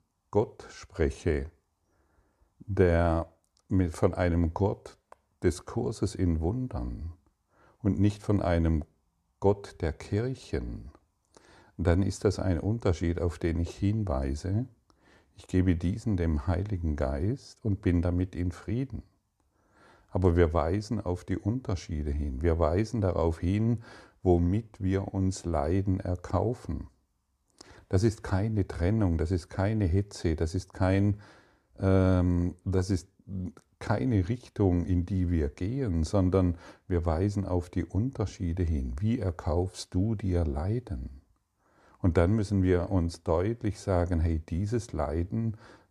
Gott spreche, der von einem Gott des Kurses in Wundern und nicht von einem Gott der Kirchen, dann ist das ein Unterschied, auf den ich hinweise, ich gebe diesen dem Heiligen Geist und bin damit in Frieden. Aber wir weisen auf die Unterschiede hin, wir weisen darauf hin, womit wir uns Leiden erkaufen. Das ist keine Trennung, das ist keine Hetze, das ist, kein, ähm, das ist keine Richtung, in die wir gehen, sondern wir weisen auf die Unterschiede hin, wie erkaufst du dir Leiden. Und dann müssen wir uns deutlich sagen, hey, dieses Leiden